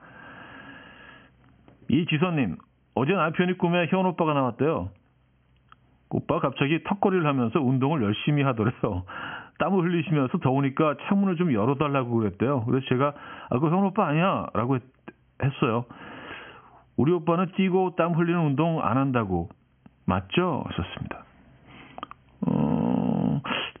이지선님 어제 남편이 꿈에 형 오빠가 나왔대요 오빠 갑자기 턱걸이를 하면서 운동을 열심히 하더래요. 땀을 흘리시면서 더우니까 창문을 좀 열어달라고 그랬대요. 그래서 제가 아그형 오빠 아니야라고 했어요. 우리 오빠는 뛰고 땀 흘리는 운동 안 한다고 맞죠 썼습니다. 어,